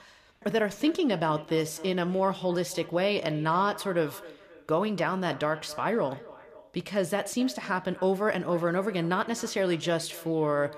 or that are thinking about this in a more holistic way and not sort of going down that dark spiral because that seems to happen over and over and over again not necessarily just for